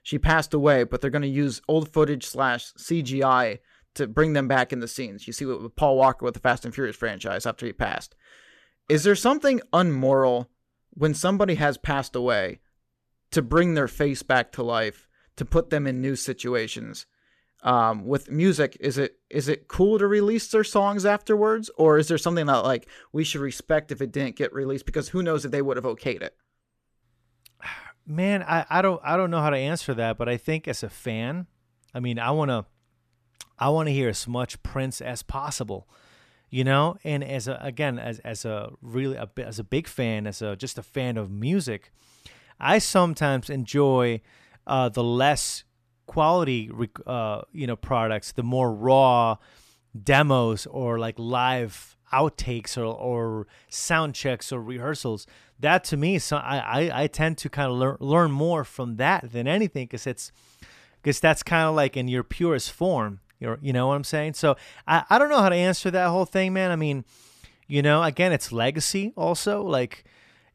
she passed away but they're going to use old footage slash cgi to bring them back in the scenes you see what with paul walker with the fast and furious franchise after he passed is there something unmoral when somebody has passed away to bring their face back to life to put them in new situations um, with music, is it is it cool to release their songs afterwards, or is there something that like we should respect if it didn't get released? Because who knows if they would have okayed it. Man, I, I don't I don't know how to answer that, but I think as a fan, I mean, I wanna I wanna hear as much Prince as possible, you know. And as a, again as as a really as a big fan as a, just a fan of music, I sometimes enjoy uh, the less quality uh, you know products the more raw demos or like live outtakes or, or sound checks or rehearsals that to me so I, I tend to kind of learn learn more from that than anything because it's because that's kind of like in your purest form you know what I'm saying so I, I don't know how to answer that whole thing man I mean you know again it's legacy also like